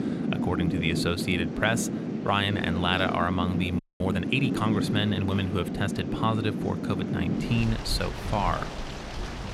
According to the Associated Press, Ryan and Latta are among the more than 80 congressmen and women who have tested positive for COVID-19 so far.